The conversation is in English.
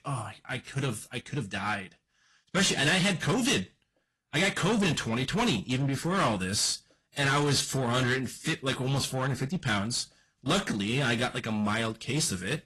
oh i could have i could have died and I had COVID. I got COVID in 2020, even before all this. And I was 450, like almost 450 pounds. Luckily, I got like a mild case of it.